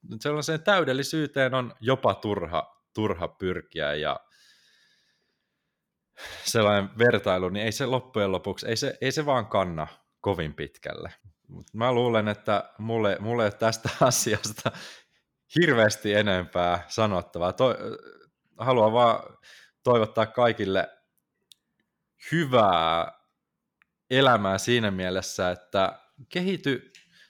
täydellisyyteen on jopa turha, turha pyrkiä ja sellainen vertailu, niin ei se loppujen lopuksi, ei se, ei se vaan kanna kovin pitkälle. Mut mä luulen, että mulle, mulle, tästä asiasta hirveästi enempää sanottavaa. haluan vaan toivottaa kaikille hyvää elämää siinä mielessä, että kehity